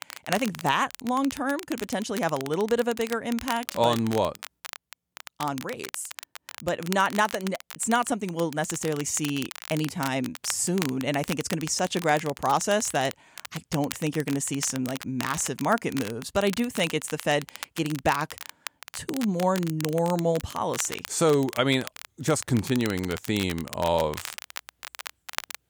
and i think that long term could potentially have a little bit of a bigger impact on what on rates but not not that it's not something we'll necessarily see anytime soon, and I think it's going to be such a gradual process that I don't think you're going to see some like massive market moves. But I do think it's the Fed getting back to more normal policy. So I mean, just continuing the theme of